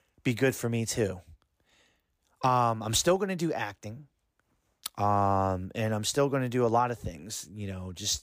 be good for me too um, i'm still going to do acting um, and i'm still going to do a lot of things you know just